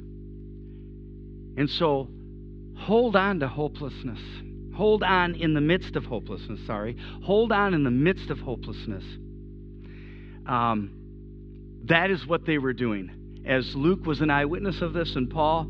and so, hold on to hopelessness. Hold on in the midst of hopelessness. Sorry, hold on in the midst of hopelessness. Um, that is what they were doing. As Luke was an eyewitness of this, and Paul